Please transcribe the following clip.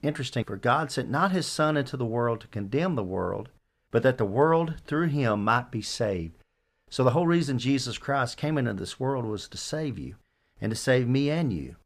interesting. For God sent not his Son into the world to condemn the world, but that the world through him might be saved. So the whole reason Jesus Christ came into this world was to save you and to save me and you.